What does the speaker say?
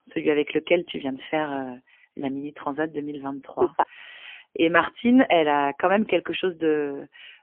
celui avec lequel tu viens de faire euh, la Mini Transat 2023. C'est ça. Et Martine, elle a quand même quelque chose de